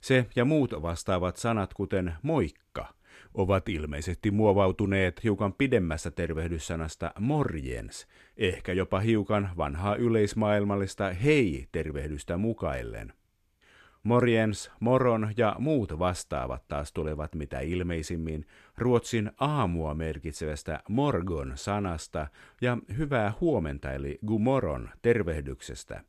Se ja muut vastaavat sanat kuten moikka ovat ilmeisesti muovautuneet hiukan pidemmässä tervehdyssanasta morjens, ehkä jopa hiukan vanhaa yleismaailmallista hei tervehdystä mukaillen. Morjens, Moron ja muut vastaavat taas tulevat mitä ilmeisimmin Ruotsin aamua merkitsevästä Morgon sanasta ja hyvää huomenta eli Gumoron tervehdyksestä.